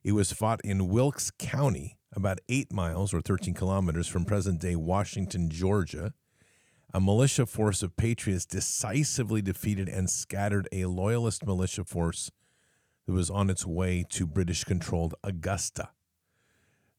It was fought in Wilkes County, about eight miles or 13 kilometers from present day Washington, Georgia. A militia force of Patriots decisively defeated and scattered a Loyalist militia force. It was on its way to British-controlled Augusta.